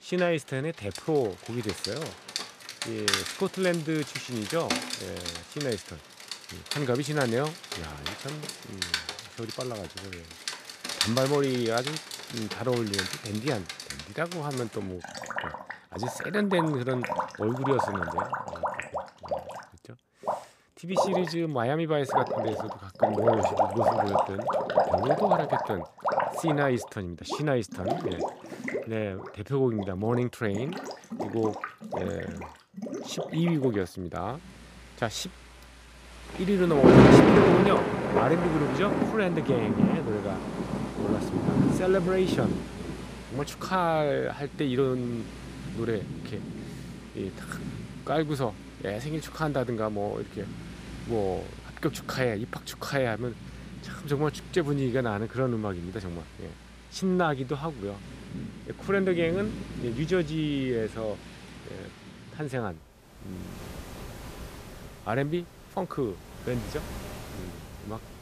시나이스턴의 대표 곡이 됐어요. 예, 스코틀랜드 출신이죠. 예, 시나이스턴. 환갑이 지났네요 야, 이 참, 음, 세월이 빨라가지고, 예. 단발머리 아주 잘 어울리는 좀 댄디한, 댄디라고 하면 또 뭐, 그렇겠구나. 아주 세련된 그런 얼굴이었었는데, 예, 이쁘고, 예, 그렇죠. T.V. 시리즈 마이애미 바이스 같은 데에서도 가끔 모습을 보였던 배우로도 활약했던 시나 이스턴입니다. 시나 이스턴, 예. 네 대표곡입니다. Morning Train 이곡 예, 12위 곡이었습니다. 자, 11위로 넘어가겠습니다. 11위 곡은요 R&B 그룹이죠. Cool a n 의 노래가 올랐습니다. Celebration, 예. 정말 축하할 때 이런 노래 이렇게 예, 딱깔고서 예, 생일 축하한다든가 뭐 이렇게 뭐 합격 축하해, 입학 축하해 하면 참 정말 축제 분위기가 나는 그런 음악입니다. 정말 예, 신나기도 하고요. 코렌더갱은 예, 예, 뉴저지에서 예, 탄생한 음, R&B 펑크 밴드죠. 음, 음악